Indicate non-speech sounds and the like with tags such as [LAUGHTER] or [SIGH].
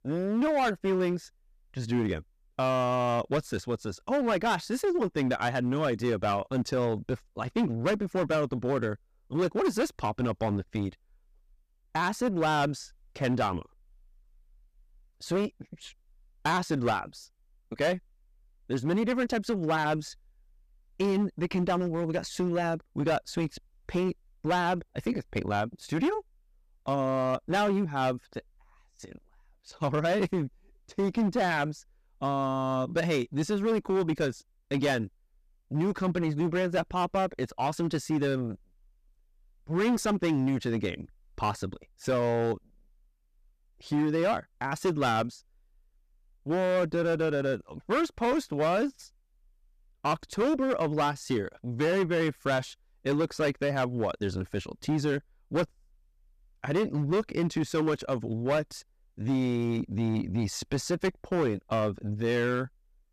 no hard feelings. Just do it again. Uh, what's this? What's this? Oh my gosh! This is one thing that I had no idea about until bef- I think right before Battle at the Border. I'm like, what is this popping up on the feed? Acid Labs Kendama. Sweet Acid Labs. Okay. There's many different types of labs in the Kendama world. We got Sue Lab. We got sweets Paint. Lab, I think it's Paint Lab Studio. Uh, now you have the Acid Labs, all right, [LAUGHS] taking tabs. Uh, but hey, this is really cool because again, new companies, new brands that pop up, it's awesome to see them bring something new to the game, possibly. So, here they are Acid Labs. Whoa, da-da-da-da-da. first post was October of last year, very, very fresh. It looks like they have what? There's an official teaser. What? I didn't look into so much of what the the the specific point of their